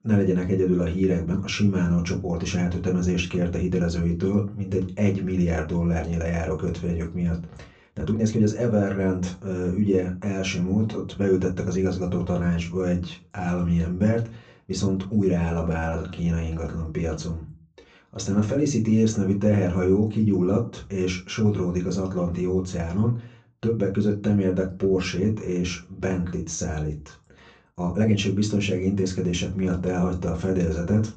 ne legyenek egyedül a hírekben, a Simánó csoport is átütemezést kérte hitelezőitől, mint egy 1 milliárd dollárnyi lejáró kötvényük miatt. Tehát úgy néz ki, hogy az Everland ügye első múlt, ott beültettek az igazgató tanácsba egy állami embert, viszont újra áll a kínai ingatlan piacon. Aztán a Felicity észnevi nevű teherhajó kigyulladt és sodródik az Atlanti óceánon, többek között temérdek Porsét és Bentley-t szállít. A legénység biztonsági intézkedések miatt elhagyta a fedélzetet,